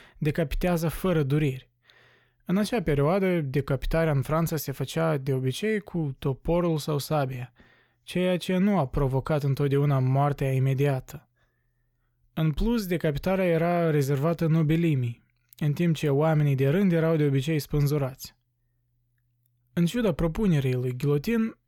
decapitează fără dureri. În acea perioadă, decapitarea în Franța se făcea de obicei cu toporul sau sabia, ceea ce nu a provocat întotdeauna moartea imediată. În plus, decapitarea era rezervată nobilimii, în timp ce oamenii de rând erau de obicei spânzurați. În ciuda propunerii lui Ghilotin,